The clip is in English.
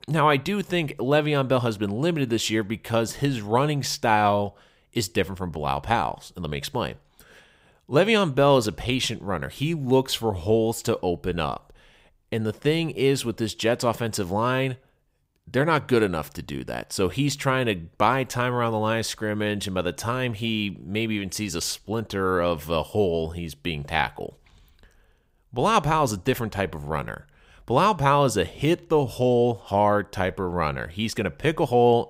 Now, I do think Le'Veon Bell has been limited this year because his running style is different from Bilal Powell's. And let me explain. Le'Veon Bell is a patient runner, he looks for holes to open up. And the thing is with this Jets offensive line, they're not good enough to do that. So he's trying to buy time around the line of scrimmage. And by the time he maybe even sees a splinter of a hole, he's being tackled. Bilal Powell is a different type of runner. Bilal Powell is a hit the hole hard type of runner. He's going to pick a hole